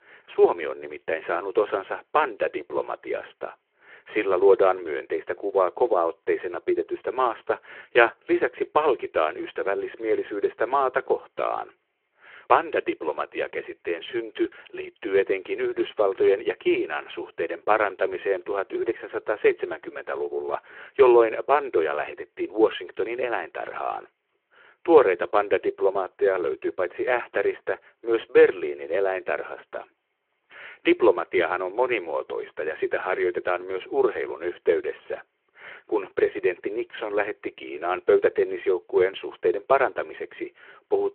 Suomi on nimittäin saanut osansa pandadiplomatiasta. Sillä luodaan myönteistä kuvaa kovaotteisena pidetystä maasta ja lisäksi palkitaan ystävällismielisyydestä maata kohtaan panda käsitteen synty liittyy etenkin Yhdysvaltojen ja Kiinan suhteiden parantamiseen 1970-luvulla, jolloin bandoja lähetettiin Washingtonin eläintarhaan. Tuoreita panda löytyy paitsi Ähtäristä, myös Berliinin eläintarhasta. Diplomatiahan on monimuotoista ja sitä harjoitetaan myös urheilun yhteydessä. Kun presidentti Nixon lähetti Kiinaan pöytätennisjoukkueen suhteiden parantamiseksi,